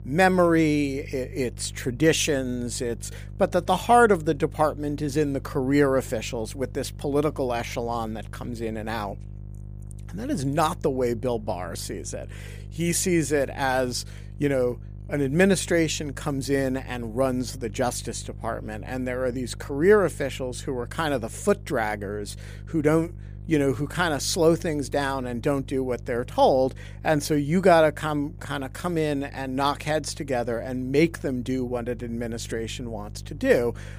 memory, I- its traditions, its but that the heart of the department is in the career officials with this political echelon that comes in and out. And that is not the way Bill Barr sees it. He sees it as, you know, an administration comes in and runs the Justice Department. And there are these career officials who are kind of the foot draggers who don't, you know, who kind of slow things down and don't do what they're told. And so you gotta come kind of come in and knock heads together and make them do what an administration wants to do.